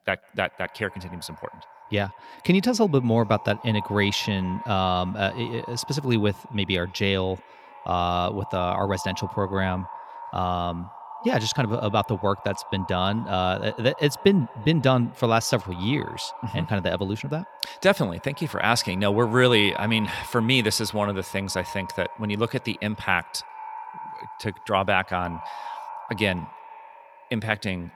that that that care continuum is important. Yeah. Can you tell us a little bit more about that integration, um, uh, specifically with maybe our jail, uh, with uh, our residential program? Um, yeah, just kind of about the work that's been done. Uh, it's been been done for the last several years, mm-hmm. and kind of the evolution of that. Definitely. Thank you for asking. No, we're really. I mean, for me, this is one of the things I think that when you look at the impact to draw back on. Again, impacting